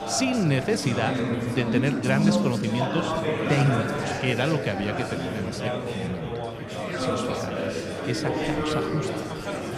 sin necesidad de tener grandes conocimientos técnicos, que era lo que había que tener en ese momento. Si os fijáis, esa causa justa